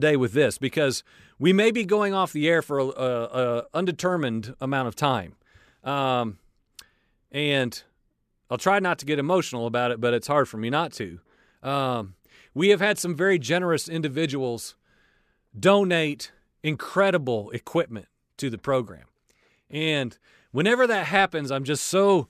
with this because we may be going off the air for a, a, a undetermined amount of time um, and I'll try not to get emotional about it, but it's hard for me not to. Um, we have had some very generous individuals donate incredible equipment to the program, and whenever that happens, I'm just so.